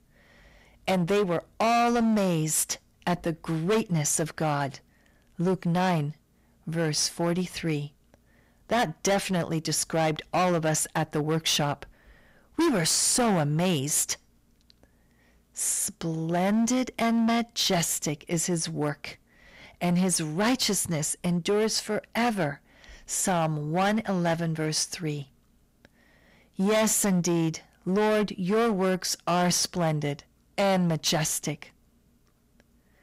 And they were all amazed at the greatness of God. Luke 9, verse 43. That definitely described all of us at the workshop. We were so amazed. Splendid and majestic is his work, and his righteousness endures forever. Psalm 111, verse 3. Yes, indeed, Lord, your works are splendid. And majestic.